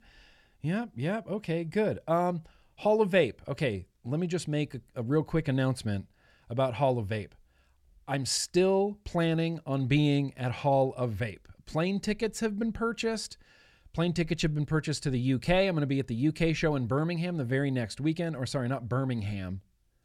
Yeah. Yep. Yeah, okay. Good. Um, Hall of Vape. Okay. Let me just make a, a real quick announcement about Hall of Vape. I'm still planning on being at Hall of Vape. Plane tickets have been purchased. Plane tickets have been purchased to the UK. I'm going to be at the UK show in Birmingham the very next weekend. Or sorry, not Birmingham.